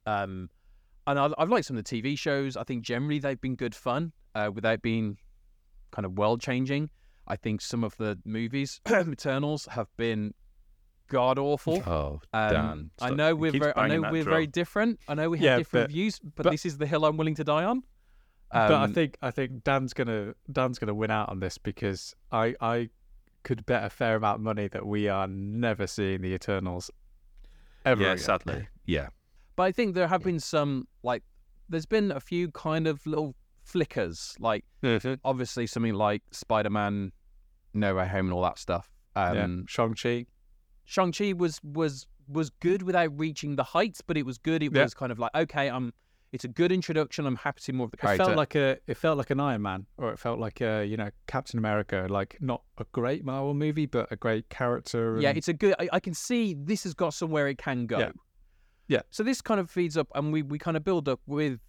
um, and I, I've liked some of the TV shows I think generally they've been good fun uh, without being kind of world changing I think some of the movies Eternals have been God awful! Oh, um, so I know we're very, I know we're trail. very different. I know we have yeah, different but, views, but, but this is the hill I'm willing to die on. Um, but I think, I think Dan's gonna, Dan's gonna win out on this because I, I could bet a fair amount of money that we are never seeing the Eternals. Ever, yeah, again. sadly, yeah. But I think there have yeah. been some, like, there's been a few kind of little flickers, like mm-hmm. obviously something like Spider-Man, No Way Home, and all that stuff. Um, and yeah. Shang Chi. Shang-Chi was was was good without reaching the heights, but it was good. It yeah. was kind of like, okay, I'm it's a good introduction. I'm happy to see more of the character. It felt like a it felt like an Iron Man, or it felt like a, you know, Captain America, like not a great Marvel movie, but a great character and... Yeah, it's a good I, I can see this has got somewhere it can go. Yeah. yeah. So this kind of feeds up and we we kind of build up with